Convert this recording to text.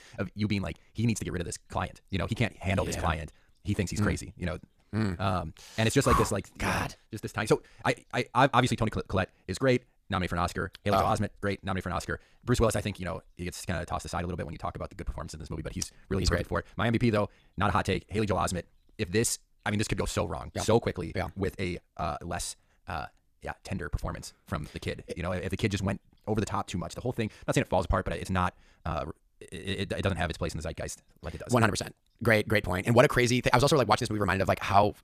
of you being like, "He needs to get rid of this client. You know, he can't handle this client. He thinks he's crazy. Mm. You know." Mm. Um, and it's just like oh, this, like God, you know, just this tiny. So, I, I, I obviously, Tony Collette is great, nominated for an Oscar. Haley uh, Joel Osment, great, nominated for an Oscar. Bruce Willis, I think you know he gets kind of tossed aside a little bit when you talk about the good performances in this movie, but he's really he's perfect great. for it. My MVP, though, not a hot take. Haley Joel Osment. If this, I mean, this could go so wrong yeah. so quickly. Yeah. with a. Uh, less, uh, yeah, tender performance from the kid. You know, if the kid just went over the top too much, the whole thing. I'm not saying it falls apart, but it's not. Uh, it, it it doesn't have its place in the zeitgeist like it does. One hundred percent. Great, great point. And what a crazy thing! I was also like watching this movie, reminded of like how